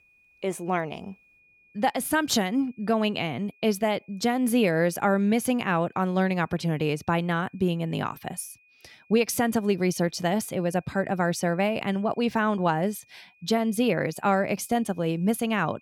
is learning. The assumption going in is that Gen Zers are missing out on learning opportunities by not being in the office. We extensively researched this. It was a part of our survey. And what we found was Gen Zers are extensively missing